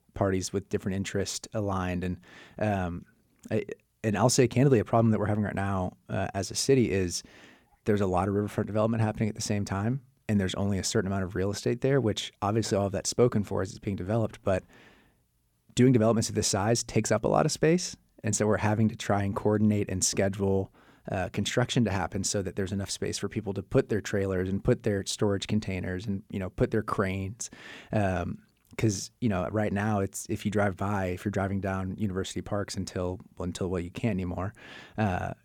parties with different interests aligned. and um, I, and I'll say candidly, a problem that we're having right now uh, as a city is there's a lot of riverfront development happening at the same time, and there's only a certain amount of real estate there, which obviously all of that's spoken for as it's being developed. but doing developments of this size takes up a lot of space. And so we're having to try and coordinate and schedule uh, construction to happen so that there's enough space for people to put their trailers and put their storage containers and you know put their cranes, because um, you know right now it's if you drive by if you're driving down University Parks until well, until well you can't anymore, uh,